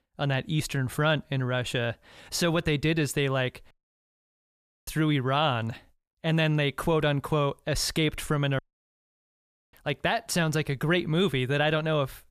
on that eastern front in russia so what they did is they like through iran and then they quote unquote escaped from an Iranian Like that sounds like a great movie. That I don't know if